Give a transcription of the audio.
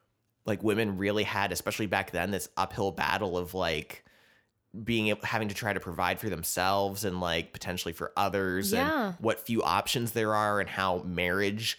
like women really had especially back then this uphill battle of like being able, having to try to provide for themselves and like potentially for others yeah. and what few options there are and how marriage